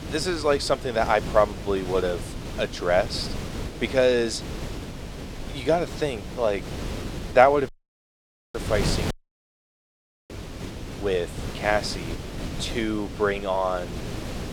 This is like something that I probably would have addressed because you gotta think, like, that would have sacrificing time with Cassie to bring on